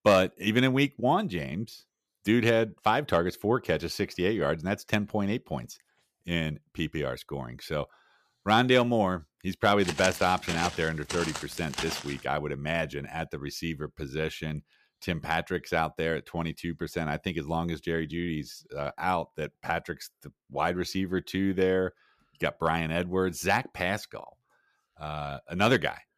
But even in week one, James, dude had five targets, four catches, 68 yards, and that's 10.8 points in PPR scoring. So Rondale Moore, he's probably the best option out there under 30% this week, I would imagine, at the receiver position. Tim Patrick's out there at 22%. I think as long as Jerry Judy's uh, out, that Patrick's the wide receiver too there. Got Brian Edwards, Zach Pascal, uh, another guy